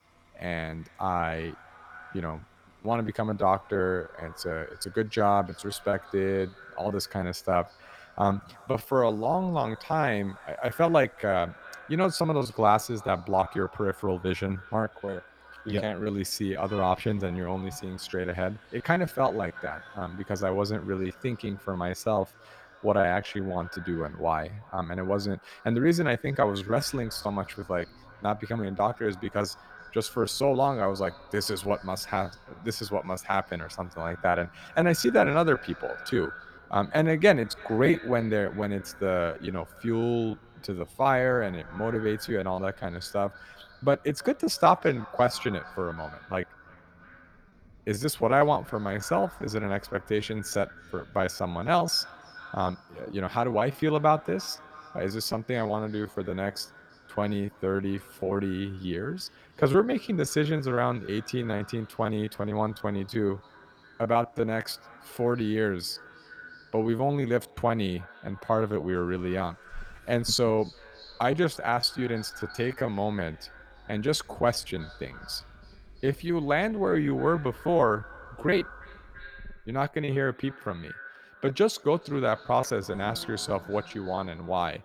and I you know want to become a doctor. And it's a it's a good job. It's respected. All this kind of stuff, um, but for a long, long time, I, I felt like uh, you know some of those glasses that block your peripheral vision, Mark, where you yep. can't really see other options and you're only seeing straight ahead. It kind of felt like that um, because I wasn't really thinking for myself what I actually want to do and why. Um, and it wasn't. And the reason I think I was wrestling so much with like not becoming a doctor is because just for so long I was like, this is what must have, this is what must happen, or something like that. And and I see that in other people too. Um, and again it's great when there when it's the you know fuel to the fire and it motivates you and all that kind of stuff but it's good to stop and question it for a moment like is this what i want for myself is it an expectation set for by someone else um, you know how do i feel about this uh, is this something i want to do for the next 20 30 40 years because we're making decisions around 18 19 20 21 22 about the next 40 years but we've only lived 20, and part of it, we were really young. And so I just ask students to take a moment and just question things. If you land where you were before, great. You're not going to hear a peep from me. But just go through that process and ask yourself what you want and why,